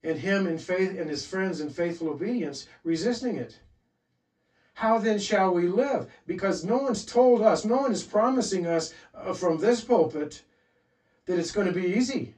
and him and, faith, and his friends in faithful obedience resisting it how then shall we live? Because no one's told us, no one is promising us from this pulpit that it's going to be easy.